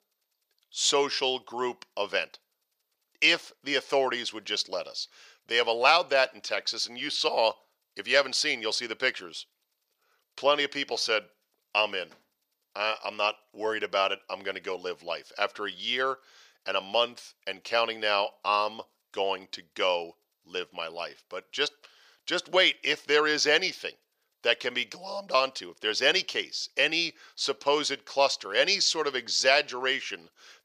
social group event if the authorities would just let us they have allowed that in texas and you saw if you haven't seen you'll see the pictures plenty of people said i'm in i'm not worried about it i'm going to go live life after a year and a month and counting now i'm going to go Live my life, but just, just wait. If there is anything that can be glommed onto, if there's any case, any supposed cluster, any sort of exaggeration